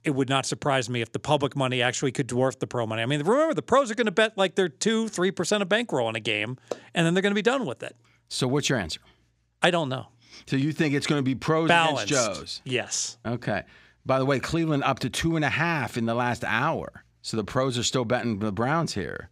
it would not surprise me if the public money actually could dwarf the pro money. I mean, remember the pros are going to bet like they're 2, 3% of bankroll on a game and then they're going to be done with it. So what's your answer? I don't know. So you think it's going to be pros Balanced. against Joes? Yes. Okay. By the way, Cleveland up to two and a half in the last hour. So the pros are still betting the Browns here,